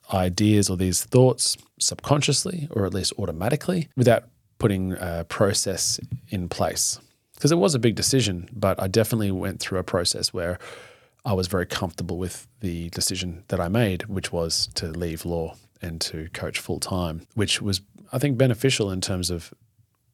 ideas or these thoughts subconsciously or at least automatically without putting a process in place. Cuz it was a big decision, but I definitely went through a process where I was very comfortable with the decision that I made, which was to leave law and to coach full time, which was I think beneficial in terms of